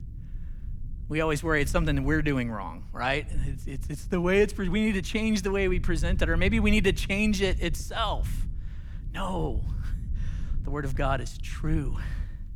we always worry it's something that we're doing wrong right it's, it's, it's the way it's pre- we need to change the way we present it or maybe we need to change it itself no the word of god is true